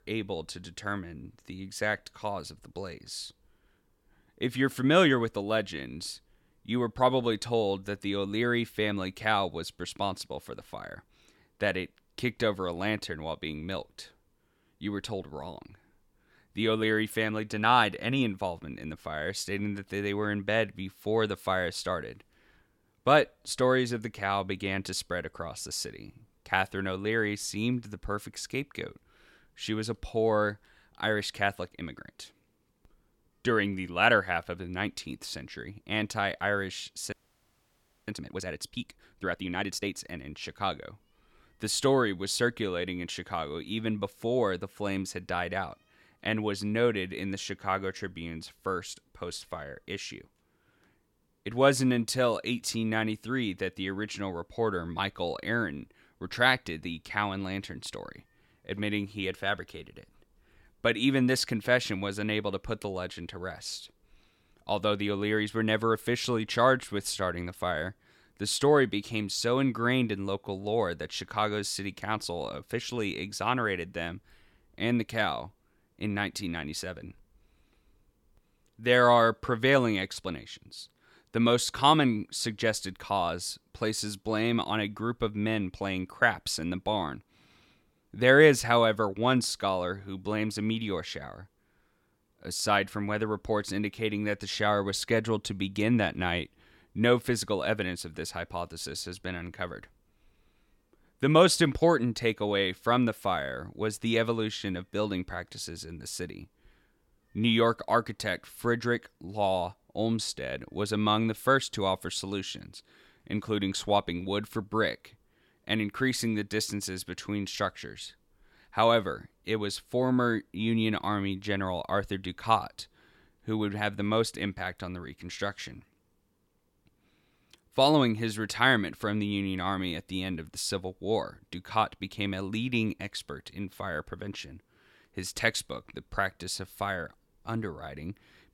able to determine the exact cause of the blaze. If you're familiar with the legends, you were probably told that the O'Leary family cow was responsible for the fire, that it kicked over a lantern while being milked. You were told wrong. The O'Leary family denied any involvement in the fire, stating that they were in bed before the fire started. But stories of the cow began to spread across the city. Catherine O'Leary seemed the perfect scapegoat, she was a poor Irish Catholic immigrant. During the latter half of the 19th century, anti-Irish sentiment was at its peak throughout the United States and in Chicago. The story was circulating in Chicago even before the flames had died out, and was noted in the Chicago Tribune's first post-fire issue. It wasn't until 1893 that the original reporter, Michael Aaron, retracted the Cowan Lantern story, admitting he had fabricated it. But even this confession was unable to put the legend to rest. Although the O'Learys were never officially charged with starting the fire, the story became so ingrained in local lore that Chicago's city council officially exonerated them and the cow in 1997. There are prevailing explanations. The most common suggested cause places blame on a group of men playing craps in the barn. There is, however, one scholar who blames a meteor shower. Aside from weather reports indicating that the shower was scheduled to begin that night, no physical evidence of this hypothesis has been uncovered. The most important takeaway from the fire was the evolution of building practices in the city. New York architect Frederick Law Olmsted was among the first to offer solutions, including swapping wood for brick. And increasing the distances between structures. However, it was former Union Army General Arthur Ducat who would have the most impact on the reconstruction. Following his retirement from the Union Army at the end of the Civil War, Ducat became a leading expert in fire prevention. His textbook, The Practice of Fire Underwriting,